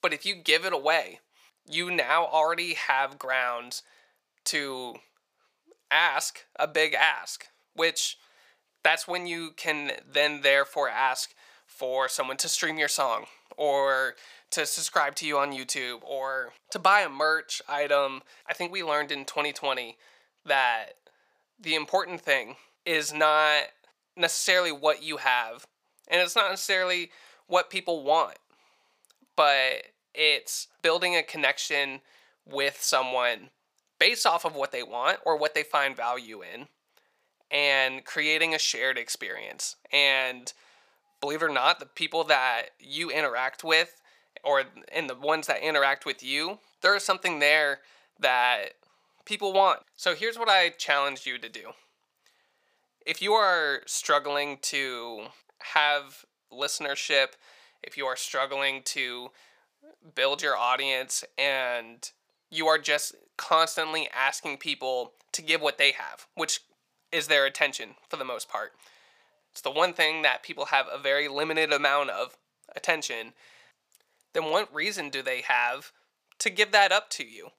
But if you give it away, you now already have grounds to ask a big ask, which that's when you can then, therefore, ask for someone to stream your song or to subscribe to you on YouTube or to buy a merch item. I think we learned in 2020 that the important thing is not necessarily what you have and it's not necessarily what people want, but it's building a connection with someone based off of what they want or what they find value in and creating a shared experience. And believe it or not, the people that you interact with, or in the ones that interact with you, there is something there that people want. So here's what I challenge you to do. If you are struggling to have listenership, if you are struggling to build your audience and you are just constantly asking people to give what they have which is their attention for the most part it's the one thing that people have a very limited amount of attention then what reason do they have to give that up to you